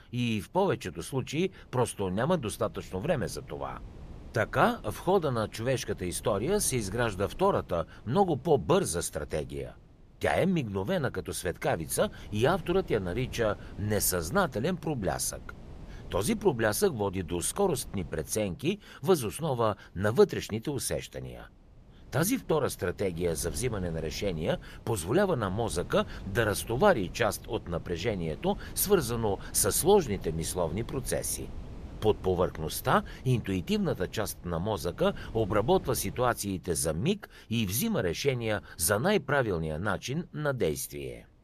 и в повечето случаи просто няма достатъчно време за това. Така, в хода на човешката история се изгражда втората, много по-бърза стратегия. Тя е мигновена като светкавица и авторът я нарича несъзнателен проблясък. Този проблясък води до скоростни преценки въз основа на вътрешните усещания. Тази втора стратегия за взимане на решения позволява на мозъка да разтовари част от напрежението, свързано с сложните мисловни процеси. Под повърхността, интуитивната част на мозъка обработва ситуациите за миг и взима решения за най-правилния начин на действие.